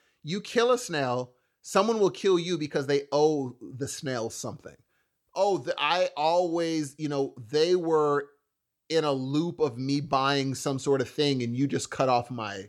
you kill a snail someone will kill you because they owe the snail something oh the, i always you know they were in a loop of me buying some sort of thing and you just cut off my